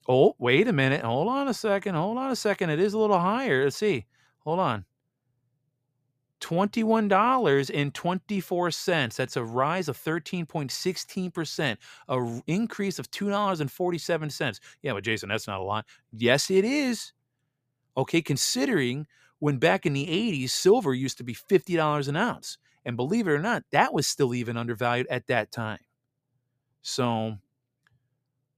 Oh, wait a minute. Hold on a second. Hold on a second. It is a little higher. Let's see. Hold on. Twenty-one dollars and twenty-four cents. That's a rise of thirteen point sixteen percent. A r- increase of two dollars and forty-seven cents. Yeah, but Jason, that's not a lot. Yes, it is. Okay, considering when back in the eighties, silver used to be fifty dollars an ounce, and believe it or not, that was still even undervalued at that time. So,